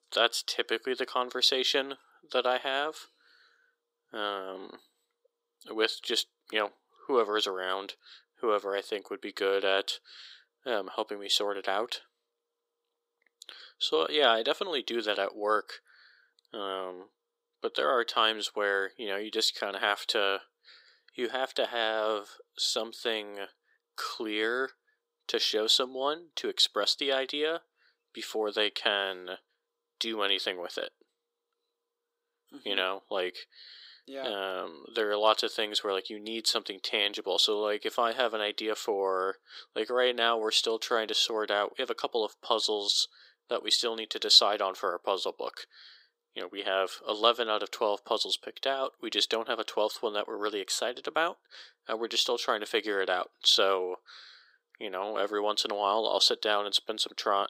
that's typically the conversation that i have um with just, you know, whoever is around, whoever i think would be good at um, helping me sort it out. so, yeah, i definitely do that at work. Um, but there are times where, you know, you just kind of have to, you have to have something clear to show someone, to express the idea before they can do anything with it. Mm-hmm. you know, like, yeah. Um, there are lots of things where like you need something tangible. So like if I have an idea for like right now we're still trying to sort out. We have a couple of puzzles that we still need to decide on for our puzzle book. You know we have eleven out of twelve puzzles picked out. We just don't have a twelfth one that we're really excited about, and we're just still trying to figure it out. So you know every once in a while I'll sit down and spend some try-